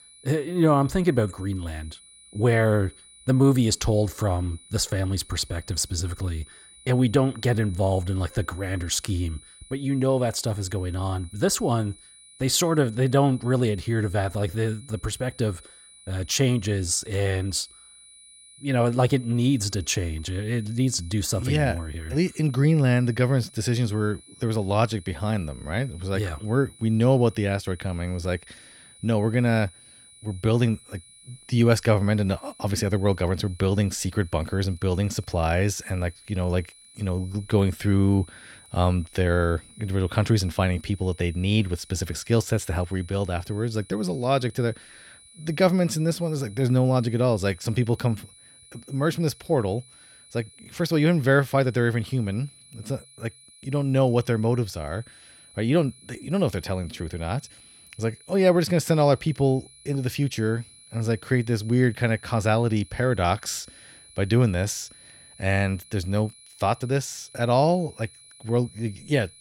you know, I'm thinking about Greenland where the movie is told from this family's perspective specifically and we don't get involved in like the grander scheme, but you know that stuff is going on. This one, they sort of, they don't really adhere to that. Like the, the perspective uh, changes and... You know, like it needs to change. It needs to do something yeah. more here. At least in Greenland, the government's decisions were, there was a logic behind them, right? It was like, yeah. we we know about the asteroid coming. It was like, no, we're going to, we're building, like the US government and obviously other world governments were building secret bunkers and building supplies and like, you know, like, you know, going through um, their individual countries and finding people that they need with specific skill sets to help rebuild afterwards. Like there was a logic to that. The governments in this one is like, there's no logic at all. It's like some people come, from, Emerge from this portal. It's like, first of all, you haven't verified that they're even human. It's not, like you don't know what their motives are, right? You don't, you don't know if they're telling the truth or not. It's like, oh yeah, we're just going to send all our people into the future, and it's like create this weird kind of causality paradox by doing this. And there's no thought to this at all. Like,